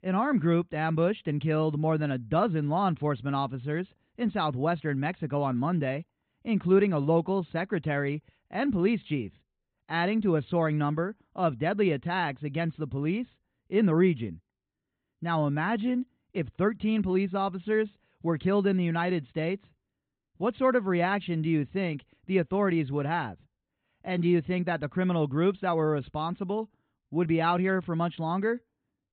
An armed group ambushed and killed more than a dozen law enforcement officers in southwestern Mexico on Monday, including a local secretary and police chief, adding to a soaring number of deadly attacks against the police in the region. Now, imagine if 13 police officers were killed in the United States. What sort of reaction do you think the authorities would have? And do you think that the criminal groups that were responsible would be out here for much longer?